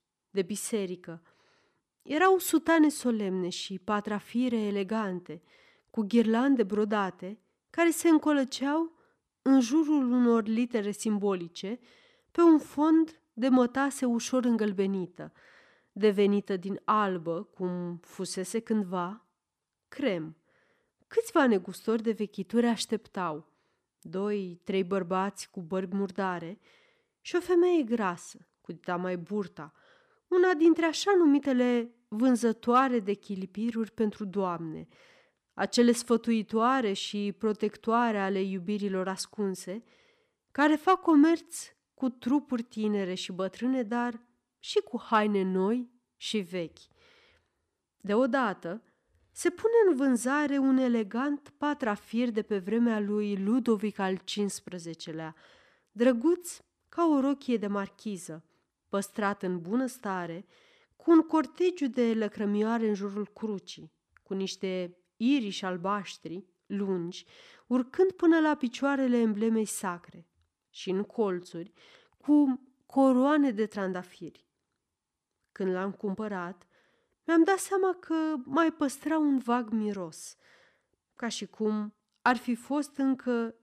de biserică, erau sutane solemne și patrafire elegante, cu ghirlande brodate, care se încolăceau în jurul unor litere simbolice, pe un fond de mătase ușor îngălbenită, devenită din albă, cum fusese cândva, crem. Câțiva negustori de vechituri așteptau, doi, trei bărbați cu bărbi murdare și o femeie grasă, cu dita mai burta, una dintre așa numitele vânzătoare de chilipiruri pentru Doamne, acele sfătuitoare și protectoare ale iubirilor ascunse, care fac comerț cu trupuri tinere și bătrâne, dar și cu haine noi și vechi. Deodată se pune în vânzare un elegant patrafir de pe vremea lui Ludovic al XV-lea, drăguț ca o rochie de marchiză, păstrat în bună stare, cu un cortegiu de lăcrămioare în jurul crucii, cu niște iriși albaștri, lungi, urcând până la picioarele emblemei sacre și în colțuri, cu coroane de trandafiri. Când l-am cumpărat, mi-am dat seama că mai păstra un vag miros, ca și cum ar fi fost încă